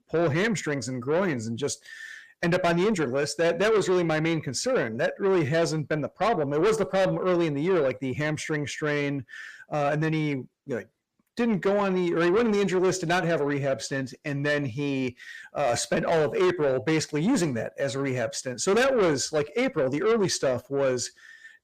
pull hamstrings and groins and just end up on the injured list that that was really my main concern that really hasn't been the problem it was the problem early in the year like the hamstring strain uh, and then he you know, didn't go on the or he went in the injury list did not have a rehab stint and then he uh, spent all of april basically using that as a rehab stint so that was like april the early stuff was